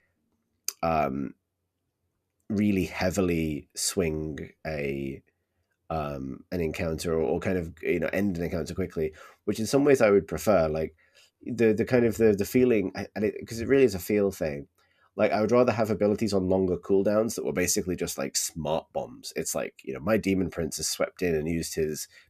um really heavily swing a um, an encounter, or, or kind of, you know, end an encounter quickly, which in some ways I would prefer. Like the the kind of the the feeling, and because it, it really is a feel thing. Like I would rather have abilities on longer cooldowns that were basically just like smart bombs. It's like you know, my demon prince has swept in and used his